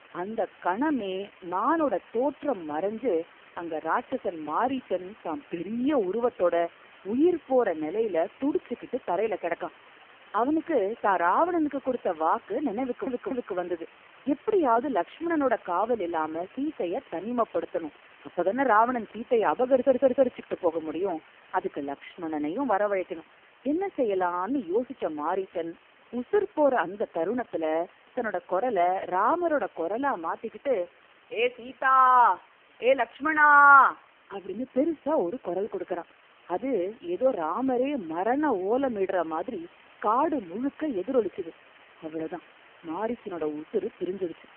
அந்த கணமே மானோட தோற்றம் மறைஞ்சு அங்க ராட்சசன் மாரிச்சன் தாம் பெரிய உருவத்தோட உயிர் போற நிலையில துடிச்சுக்கிட்டு தரையில கிடக்கான் அவனுக்கு தான் ராவணனுக்கு கொடுத்த வாக்கு நினைவுக்கு வந்தது எப்படியாவது லக்ஷ்மணனோட காவல் இல்லாம சீத்தைய தனிமப்படுத்தணும் அப்போதான ராவணன் சீத்தையை அபகரிச்சுக்கிட்டு போக முடியும் அதுக்கு லக்ஷ்மணனையும் வரவழைக்கணும் என்ன செய்யலாம்னு யோசிச்ச மாரிச்சன் உசுர் போற அந்த தருணத்துல தன்னோட குரலை ராமரோட குரலா மாத்திக்கிட்டு ஏ சீதா ஏ லக்ஷ்மணா அப்படின்னு பெருசா ஒரு குரல் கொடுக்கறான் அது ஏதோ ராமரே மரண ஓலமிடுற மாதிரி காடு முழுக்க எதிரொலிச்சுது அவ்வளோதான் மாரிச்சனோட உசுறு பிரிஞ்சிடுச்சு